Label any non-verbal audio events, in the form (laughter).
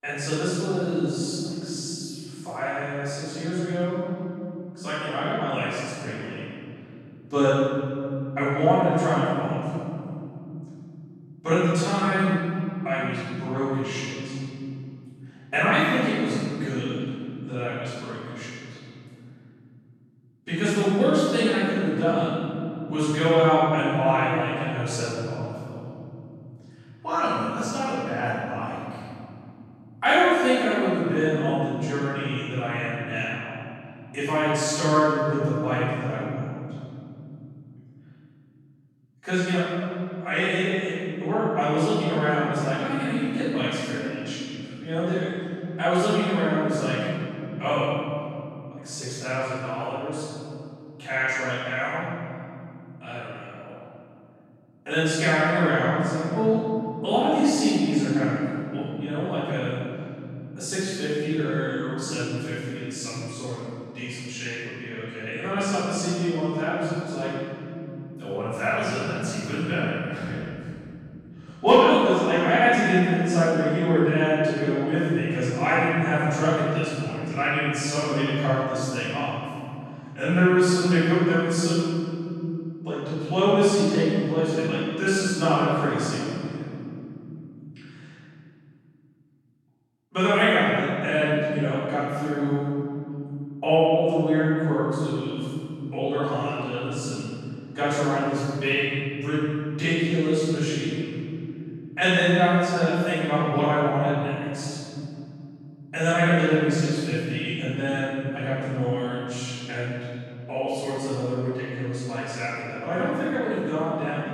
And so this was like five six years ago, because you know, I got my license pretty late, but I wanted a Triumph Bonneville. But at the time, I was broke as shit. And I think it was good that I was broke as shit. Because the worst thing I could have done was go out and buy like an 07 Bonneville. Well, I don't know. That's not a bad bike. I don't think I would have been on the journey that I am now if I had started with the bike that I wanted. Because, you know, I it, it I was looking around as like, oh, you know, you can get bikes fairly cheap. You know, I was looking around as like, oh, like $6,000? Cash right now, I don't know. And then scouring around, it's like, well, a lot of these CBs are kind of cool, you know, like a a six fifty or, or a seven fifty in some sort of decent shape would be okay. And then I saw the CB one thousand. I was like, the one thousand—that's even better. (laughs) (laughs) well, no, because like I had to convince either you or Dad to go with me because I didn't have a truck at this point, and I needed somebody to cart this thing off. And there was some nego- there was some like diplomacy taking place. like this is not a crazy idea. But then I got it, and you know, got through all the weird quirks of older Hondas and got to ride this big, ridiculous machine, and then got to think about what I wanted next and then i got the w650 and then i got the norge and all sorts of other ridiculous bikes after that but i don't think i would have gone down the